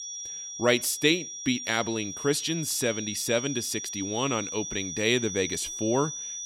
Wright State beat Abilene Christians 77 to 61 on opening day of the Vegas Four.